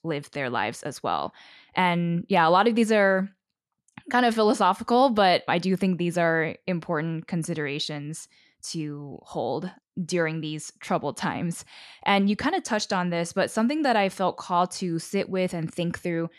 live their lives as well and yeah a lot of these are kind of philosophical but I do think these are important considerations to hold during these troubled times. And you kind of touched on this, but something that I felt called to sit with and think through